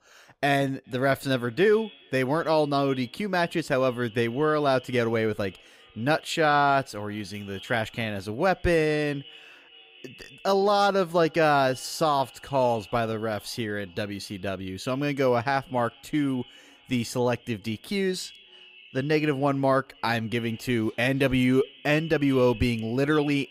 and the refs never do. They weren't all non DQ matches, however, they were allowed to get away with like nut shots or using the trash can as a weapon. A lot of like uh, soft calls by the refs here at WCW. So I'm going to go a half mark to the selective DQs. The negative 1 mark I'm giving to NW- nwo being literally